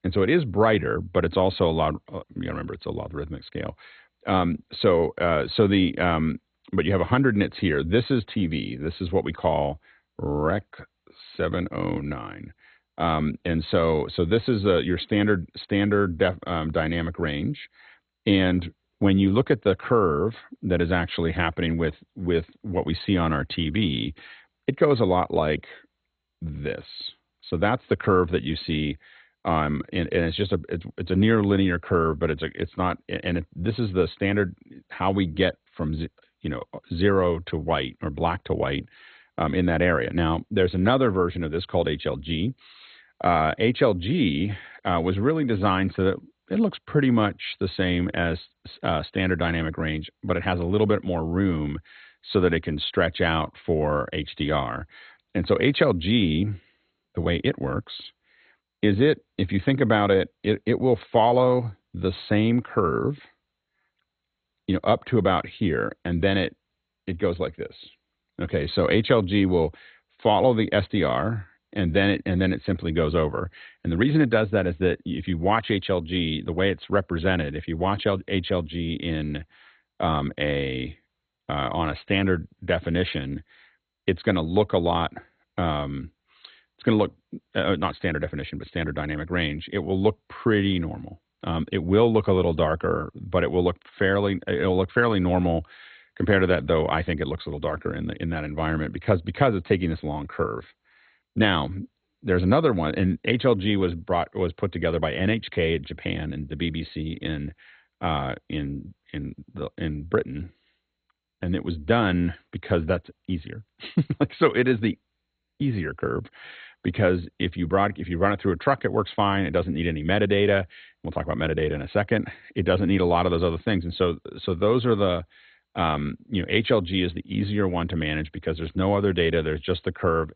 and so it is brighter but it's also a lot you gotta remember it's a logarithmic scale um, so, uh, so the um, but you have 100 nits here this is tv this is what we call rec 709 um, and so so this is a, your standard standard def, um, dynamic range and when you look at the curve that is actually happening with with what we see on our tv it goes a lot like this so that's the curve that you see um, and, and it's just a it's, it's a near linear curve but it's a it's not and it, this is the standard how we get from you know zero to white or black to white um, in that area now there's another version of this called hlg uh, hlg uh, was really designed so that it looks pretty much the same as uh, standard dynamic range but it has a little bit more room so that it can stretch out for hdr and so hlg the way it works is it if you think about it, it it will follow the same curve you know up to about here and then it it goes like this okay so hlg will follow the sdr and then it and then it simply goes over and the reason it does that is that if you watch hlg the way it's represented if you watch hlg in um, a uh, on a standard definition it's going to look a lot um it's going to look uh, not standard definition but standard dynamic range it will look pretty normal um it will look a little darker but it will look fairly it will look fairly normal compared to that though i think it looks a little darker in the in that environment because because it's taking this long curve now there's another one and hlg was brought was put together by nhk in japan and the bbc in uh in in the in britain and it was done because that's easier like so it is the Easier curve because if you brought if you run it through a truck, it works fine. It doesn't need any metadata. We'll talk about metadata in a second. It doesn't need a lot of those other things. And so so those are the um, you know HLG is the easier one to manage because there's no other data. There's just the curve,